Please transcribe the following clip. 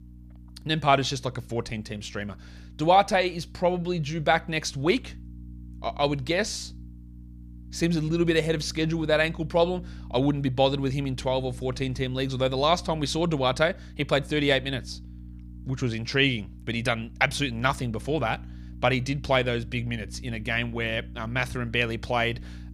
Nembhard is just like a 14-team streamer. Duarte is probably due back next week, I, I would guess. Seems a little bit ahead of schedule with that ankle problem. I wouldn't be bothered with him in 12 or 14-team leagues, although the last time we saw Duarte, he played 38 minutes. Which was intriguing, but he'd done absolutely nothing before that. But he did play those big minutes in a game where uh, Matherin barely played,